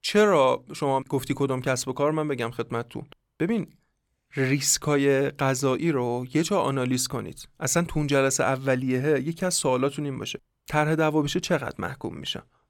چرا شما گفتی کدام کسب و کار من بگم خدمتتون ببین ریسک های غذایی رو یه جا آنالیز کنید اصلا تو اون جلسه اولیه یکی از سوالاتون این باشه طرح دعوا چقدر محکوم میشه